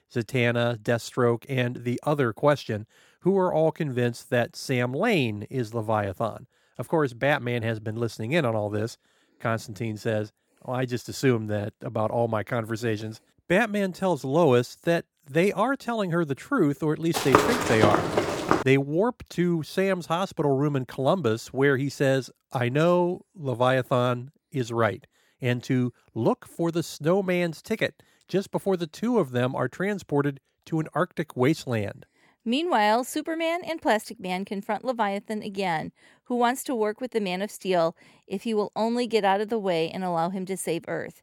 Zatanna, Deathstroke, and The Other Question, who are all convinced that Sam Lane is Leviathan. Of course, Batman has been listening in on all this. Constantine says, oh, I just assume that about all my conversations. Batman tells Lois that they are telling her the truth, or at least they think they are. They warp to Sam's hospital room in Columbus, where he says, I know Leviathan is right, and to look for the snowman's ticket just before the two of them are transported to an Arctic wasteland. Meanwhile, Superman and Plastic Man confront Leviathan again, who wants to work with the Man of Steel if he will only get out of the way and allow him to save Earth.